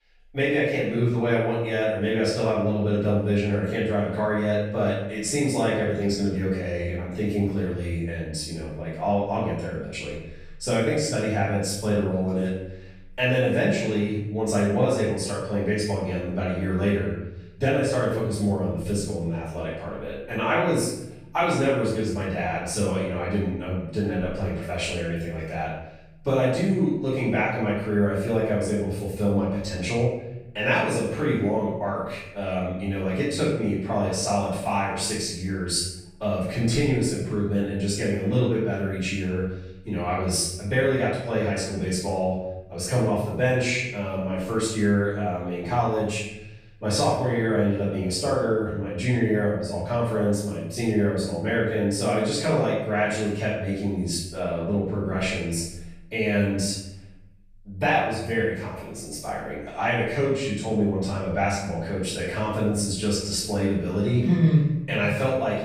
maybe I can't move the way I want yet, or maybe I still have a little bit of double vision or I can't drive a car yet. But it seems like everything's going to be okay. I'm thinking clearly, and you know, like I'll I'll get there eventually so i think study habits played a role in it and then eventually once i was able to start playing baseball again about a year later then i started to focus more on the physical and the athletic part of it and i was i was never as good as my dad so you know i didn't i didn't end up playing professionally or anything like that but i do looking back on my career i feel like i was able to fulfill my potential and that was a pretty long arc um, you know like it took me probably a solid five or six years of continuous improvement and just getting a little bit better each year you know i was i barely got to play high school baseball i was coming off the bench uh, my first year um, in college my sophomore year i ended up being a starter my junior year i was all conference my senior year i was an all-american so i just kind of like gradually kept making these uh, little progressions and that was very confidence inspiring. I had a coach who told me one time, a basketball coach, that confidence is just displayed ability. Hmm. And I felt like